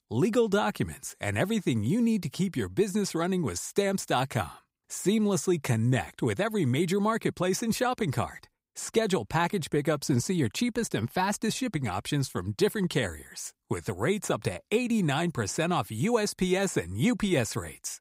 legal documents, and everything you need to keep your business running with stamps.com. Seamlessly connect with every major marketplace and shopping cart. Schedule package pickups and see your cheapest and fastest shipping options from different carriers. With rates up to 89% off USPS and UPS rates.